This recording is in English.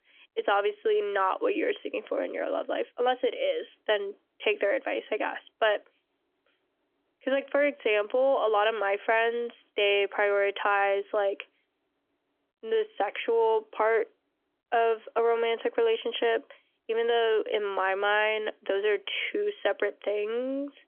is obviously not what you're seeking for in your love life. Unless it is. then take their advice, I guess. But cause, like, for example, a lot of my friends, they prioritize like the sexual part of a romantic relationship. Even though in my mind those are two separate things,